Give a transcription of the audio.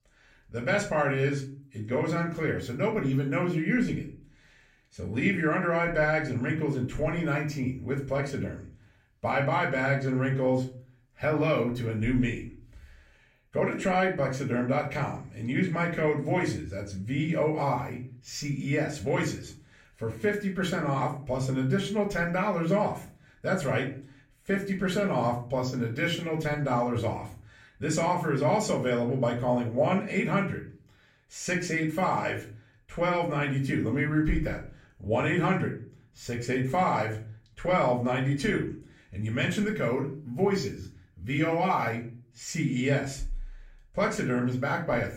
The best part is it goes on clear, so nobody even knows you're using it. So leave your under eye bags and wrinkles in 2019 with Plexiderm. Bye bye bags and wrinkles. Hello to a new me. Go to tryplexiderm.com and use my code voices. That's V O I C E S voices for 50% off plus an additional $10 off. That's right. 50% off plus an additional $10 off. This offer is also available by calling 1-800-685-1292. Let me repeat that. 1 800 685 1292. And you mentioned the code Voices, V O I C E S. Plexiderm is backed by a